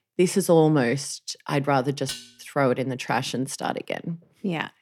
this is almost i'd rather just throw it in the trash and start again yeah